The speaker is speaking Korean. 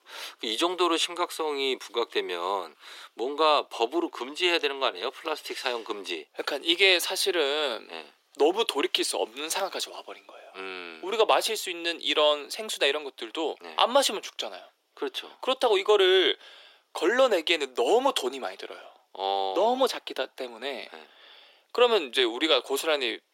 이 정도로 심각성이 부각되면 뭔가 법으로 금지해야 되는 거 아니에요? 플라스틱 사용 금지. 약간 그러니까 이게 사실은 네. 너무 돌이킬 수 없는 상황까지 와버린 거예요. 음. 우리가 마실 수 있는 이런 생수나 이런 것들도 네. 안 마시면 죽잖아요. 그렇죠. 그렇다고 이거를 걸러내기에는 너무 돈이 많이 들어요. 어. 너무 작기 때문에. 네. 그러면 이제 우리가 고스란히